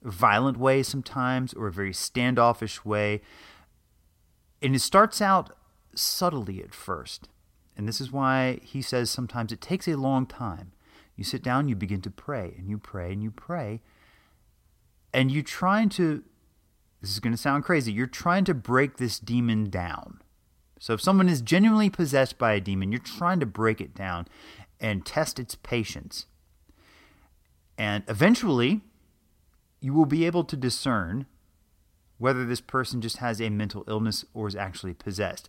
violent way sometimes or a very standoffish way and it starts out subtly at first and this is why he says sometimes it takes a long time you sit down you begin to pray and you pray and you pray and you trying to this is going to sound crazy. You're trying to break this demon down. So, if someone is genuinely possessed by a demon, you're trying to break it down and test its patience. And eventually, you will be able to discern whether this person just has a mental illness or is actually possessed.